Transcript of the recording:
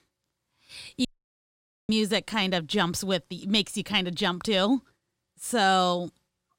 you music kind of jumps with the, makes you kind of jump too. So,